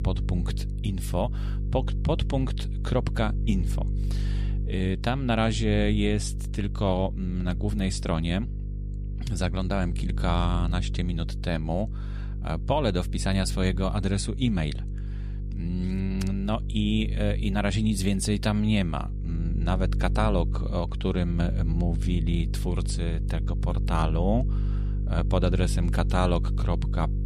punkt info. Podpunkt.info. Tam na razie jest tylko na głównej stronie. Zaglądałem kilkanaście minut temu. Pole do wpisania swojego adresu e-mail. No i, i na razie nic więcej tam nie ma. Nawet katalog, o którym mówili twórcy tego portalu, pod adresem